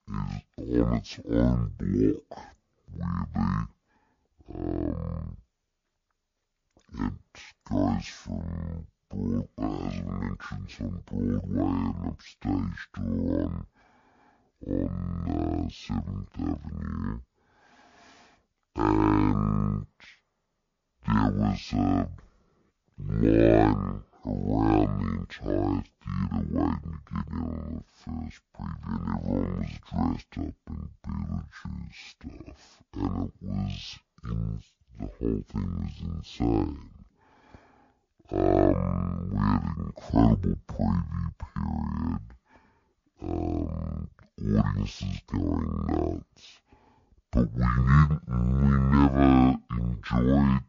is on its own block weirdly um it goes from broad has an entrance on broadway and a stage door on on uh, 7th avenue and there was a line around the entire theater waiting to get in on the first preview and everyone was dressed up in Beetlejuice stuff and it was in the whole thing was insane um we had an incredible preview period um audiences going nuts but we didn't we never